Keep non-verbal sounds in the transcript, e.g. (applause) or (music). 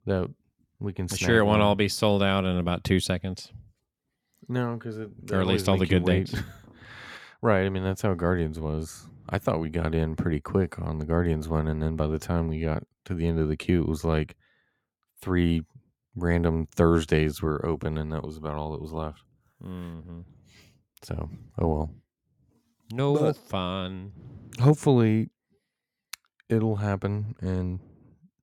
that we can. I'm sure it won't out. all be sold out in about two seconds. No, because it. Or at least all the good wait. dates. (laughs) right. I mean, that's how Guardians was. I thought we got in pretty quick on the Guardians one. And then by the time we got to the end of the queue, it was like three random Thursdays were open, and that was about all that was left. Mm-hmm. So, oh well. No but fun. Hopefully, it'll happen and.